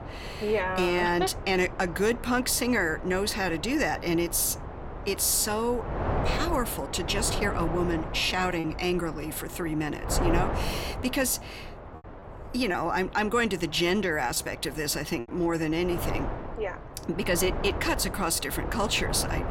yeah and and a, a good punk singer knows how to do that and it's it's so powerful to just hear a woman shouting angrily for 3 minutes you know because you know, I'm, I'm going to the gender aspect of this, I think, more than anything. Yeah. Because it, it cuts across different cultures. I,